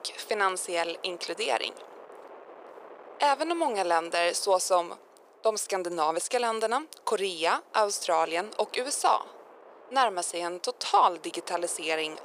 finansiell inkludering. Även om många länder såsom de skandinaviska länderna, Korea, Australien och USA närmar sig en total digitalisering